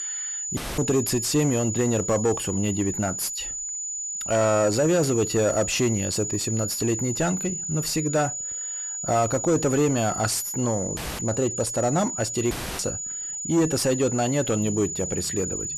Ему 37, и он тренер по боксу, мне 19. Завязывайте общение с этой 17-летней тянкой навсегда. Какое-то время ос- ну, смотреть по сторонам, остерегаться, и это сойдет на нет, он не будет тебя